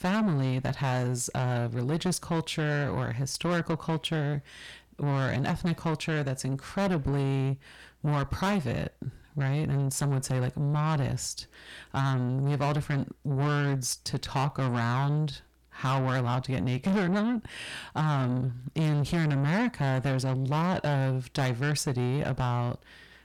that has a religious culture or a historical culture or an ethnic culture that's incredibly more private, right? And some would say like modest. Um, we have all different words to talk around how we're allowed to get naked or not. Um, in here in America, there's a lot of diversity about